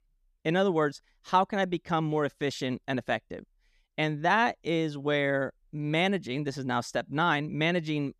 in other words how can i become more efficient and effective and that is where managing this is now step nine managing